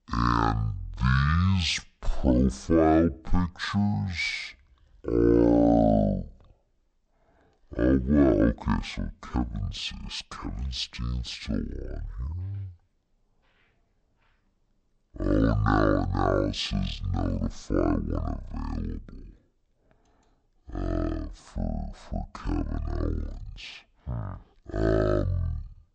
and these profile pictures are. Oh well, okay. So Kevin says Kevin Steen still on here? Oh, no. Now it says notify when available uh, for for Kevin Owens. Hmm. Um,